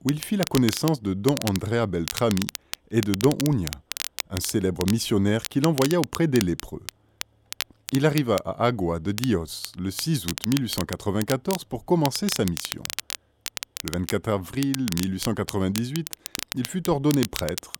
où il fit la connaissance de Don Andrea Beltrami et de Don Hugna, un célèbre missionnaire qu'il l'envoya auprès des lépreux. Il arriva à Agua de Dios le 6 août 1894 pour commencer sa mission. Le 24 avril 1898, il fut ordonné prêtre